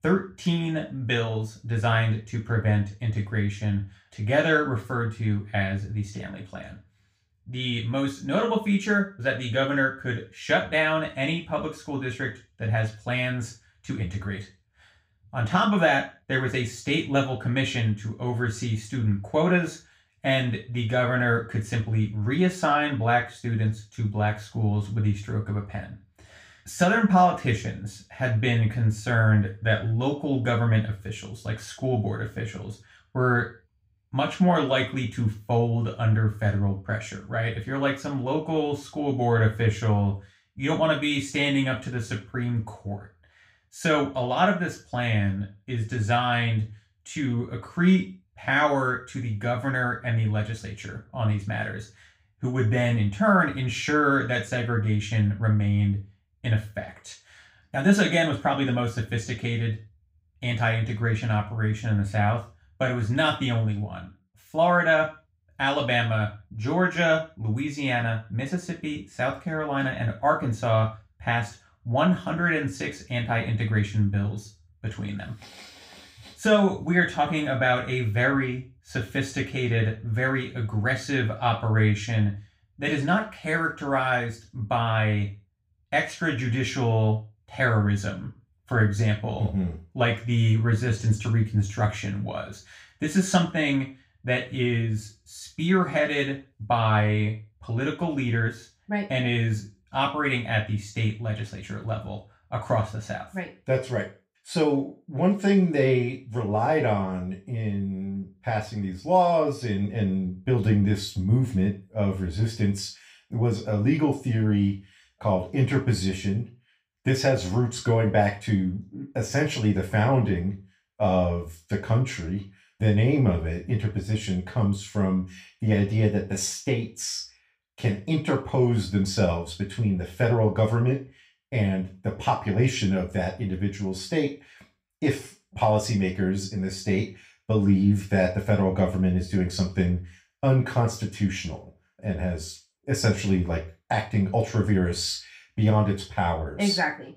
13 bills designed to prevent integration together, referred to as the Stanley Plan. The most notable feature was that the governor could shut down any public school district that has plans. To integrate. On top of that, there was a state level commission to oversee student quotas, and the governor could simply reassign black students to black schools with the stroke of a pen. Southern politicians had been concerned that local government officials, like school board officials, were much more likely to fold under federal pressure, right? If you're like some local school board official, you don't want to be standing up to the Supreme Court. So, a lot of this plan is designed to accrete power to the governor and the legislature on these matters, who would then in turn ensure that segregation remained in effect. Now, this again was probably the most sophisticated anti integration operation in the South, but it was not the only one. Florida, Alabama, Georgia, Louisiana, Mississippi, South Carolina, and Arkansas passed. 106 anti integration bills between them. So, we are talking about a very sophisticated, very aggressive operation that is not characterized by extrajudicial terrorism, for example, mm-hmm. like the resistance to reconstruction was. This is something that is spearheaded by political leaders right. and is. Operating at the state legislature level across the South. Right. That's right. So, one thing they relied on in passing these laws and in, in building this movement of resistance was a legal theory called interposition. This has roots going back to essentially the founding of the country. The name of it, interposition, comes from the idea that the states, can interpose themselves between the federal government and the population of that individual state if policymakers in the state believe that the federal government is doing something unconstitutional and has essentially like acting ultra virus beyond its powers. Exactly.